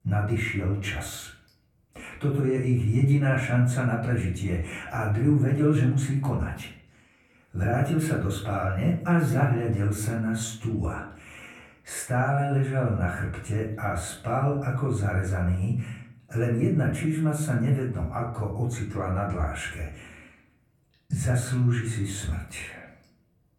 Nadyšiel čas toto je ich jediná šanca na prežitie a Drew vedel, že musí konať. Vrátil sa do spálne a zahľadel sa na stúa. Stále ležal na chrbte a spal ako zarezaný, len jedna čižma sa nevedno ako ocitla na dláške. Zaslúži si smrť.